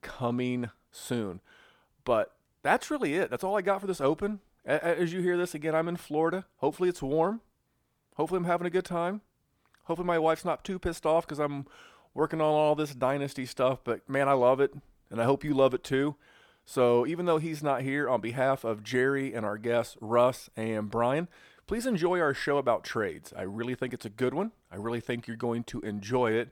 coming Soon. But that's really it. That's all I got for this open. As you hear this again, I'm in Florida. Hopefully, it's warm. Hopefully, I'm having a good time. Hopefully, my wife's not too pissed off because I'm working on all this dynasty stuff. But man, I love it. And I hope you love it too. So, even though he's not here, on behalf of Jerry and our guests, Russ and Brian, please enjoy our show about trades. I really think it's a good one. I really think you're going to enjoy it.